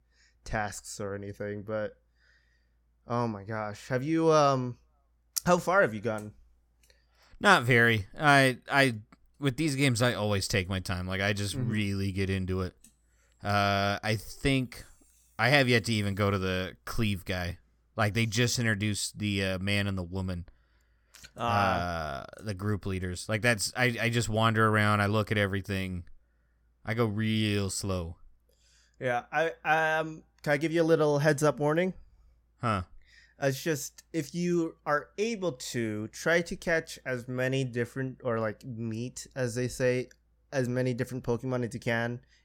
tasks or anything, but oh my gosh have you um how far have you gone? not very i i with these games i always take my time like i just really get into it uh i think i have yet to even go to the cleave guy like they just introduced the uh, man and the woman uh, uh the group leaders like that's I, I just wander around i look at everything i go real slow yeah i um can i give you a little heads up warning huh it's just if you are able to try to catch as many different or like meet as they say, as many different Pokemon as you can